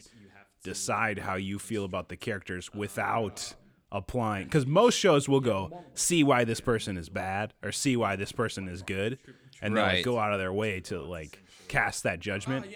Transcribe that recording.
decide how you feel about the characters without Applying because most shows will go see why this person is bad or see why this person is good, and right. then like, go out of their way to like cast that judgment